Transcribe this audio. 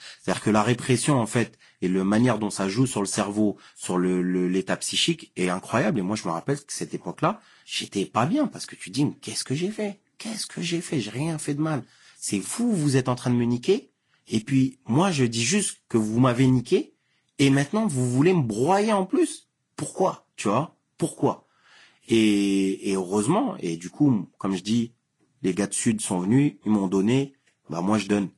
que la répression, en fait, et la manière dont ça joue sur le cerveau, sur le, le, l'état psychique, est incroyable. Et moi, je me rappelle que cette époque-là, j'étais pas bien parce que tu dis, mais qu'est-ce que j'ai fait Qu'est-ce que j'ai fait J'ai rien fait de mal. C'est vous, vous êtes en train de me niquer. Et puis, moi, je dis juste que vous m'avez niqué et maintenant, vous voulez me broyer en plus. Pourquoi? Tu vois? Pourquoi? Et, et heureusement, et du coup, comme je dis, les gars de Sud sont venus, ils m'ont donné, bah, moi, je donne